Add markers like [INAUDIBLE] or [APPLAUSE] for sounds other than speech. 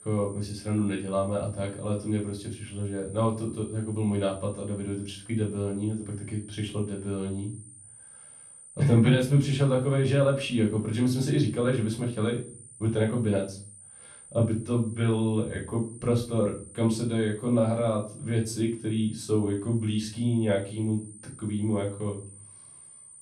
my si srandu neděláme a tak, ale to mě prostě přišlo, že no, to, to, to jako byl můj nápad a Davidovi to přišlo taky debilní, a to pak taky přišlo debilní. A ten binec [LAUGHS] mi přišel takový, že je lepší, jako, protože my jsme si i říkali, že bychom chtěli být ten jako binec. Aby to byl jako prostor, kam se dají jako nahrát věci, které jsou jako blízký nějakýmu takovýmu jako